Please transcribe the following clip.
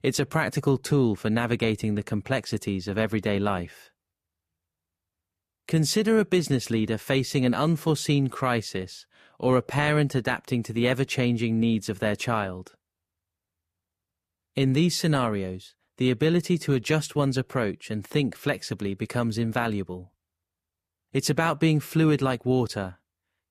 it's a practical tool for navigating the complexities of everyday life. Consider a business leader facing an unforeseen crisis, or a parent adapting to the ever changing needs of their child. In these scenarios, the ability to adjust one's approach and think flexibly becomes invaluable. It's about being fluid like water,